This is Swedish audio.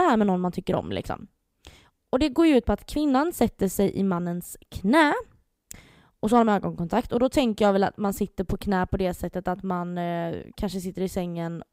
här med någon man tycker om. Liksom. Och det går ju ut på att kvinnan sätter sig i mannens knä och så har de ögonkontakt. Och då tänker jag väl att man sitter på knä på det sättet att man eh, kanske sitter i sängen